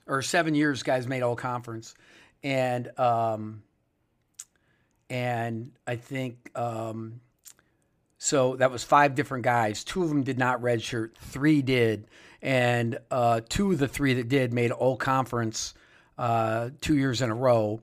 or seven years guys made all conference, and um and I think um. So that was five different guys. Two of them did not redshirt. Three did, and uh, two of the three that did made All Conference uh, two years in a row.